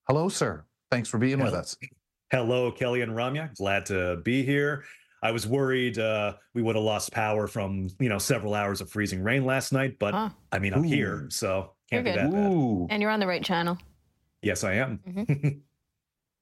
Hello, sir. Thanks for being Kelly. with us. Hello Kelly and Ramya. Glad to be here. I was worried uh, we would have lost power from, you know, several hours of freezing rain last night, but huh. I mean, I'm Ooh. here, so can't be that. Bad. And you're on the right channel. Yes, I am. Mm-hmm.